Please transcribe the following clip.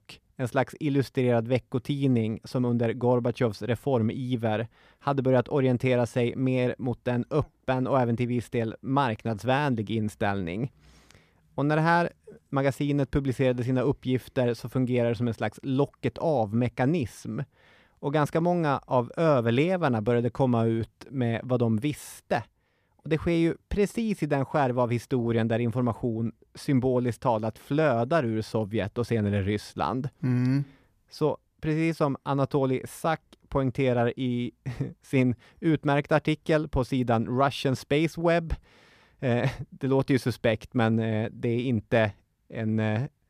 En slags illustrerad veckotidning som under Gorbatjovs reformiver hade börjat orientera sig mer mot den upp och även till viss del marknadsvänlig inställning. Och när det här magasinet publicerade sina uppgifter så fungerade det som en slags locket av-mekanism. Och ganska många av överlevarna började komma ut med vad de visste. Och det sker ju precis i den skärva av historien där information symboliskt talat flödar ur Sovjet och senare Ryssland. Mm. Så precis som Anatolij Sak poängterar i sin utmärkta artikel på sidan Russian Space Web. Det låter ju suspekt, men det är inte en